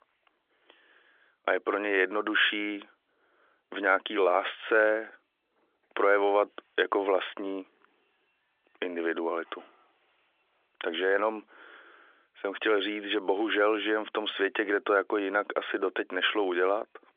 A je pro ně jednodušší v nějaký lásce projevovat jako vlastní individualitu. Takže jenom jsem chtěl říct, že bohužel žijem v tom světě, kde to jako jinak asi doteď nešlo udělat,